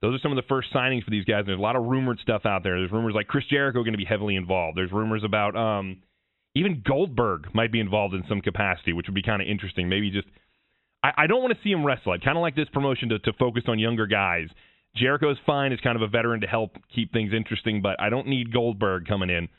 are some of the first signings for these guys. There's a lot of rumored stuff out there. There's rumors like Chris Jericho going to be heavily involved. There's rumors about um, even Goldberg might be involved in some capacity, which would be kind of interesting. Maybe just I, I don't want to see him wrestle. I kind of like this promotion to, to focus on younger guys. Jericho is fine as kind of a veteran to help keep things interesting, but I don't need Goldberg coming in.